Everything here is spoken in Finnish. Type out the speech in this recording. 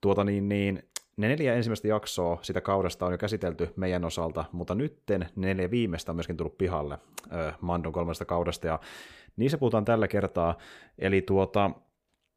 Tuota niin, niin, ne neljä ensimmäistä jaksoa sitä kaudesta on jo käsitelty meidän osalta, mutta nyt ne neljä viimeistä on myöskin tullut pihalle mandon kolmannesta kaudesta, ja niistä puhutaan tällä kertaa. Eli tuota,